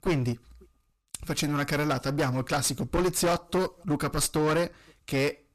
Quindi, facendo una carrellata, abbiamo il classico poliziotto Luca Pastore, che